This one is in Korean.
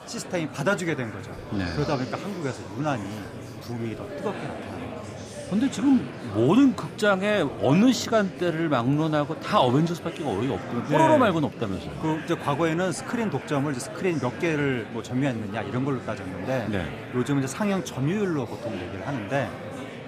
시스템이 받아주게 된 거죠. 그러다 보니까 한국에서 유난히 붐이 더 뜨겁게 나타나는 것 같습니다. 근데 지금 모든 극장에 어느 시간대를 막론하고 다 어벤져스 밖에 없다면, 네. 뽀로 말고는 없다면서요? 그 이제 과거에는 스크린 독점을 이제 스크린 몇 개를 뭐 점유했느냐 이런 걸로 따졌는데, 네. 요즘은 상영 점유율로 보통 얘기를 하는데,